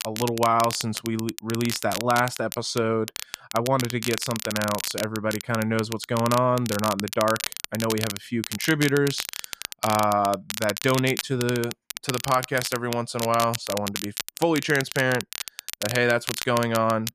a little while since we l- released that last episode i wanted to get something out so everybody kind of knows what's going on they're not in the dark i know we have a few contributors uh, that donate to the to the podcast every once in a while so i wanted to be fully transparent that, hey, that's what's going on.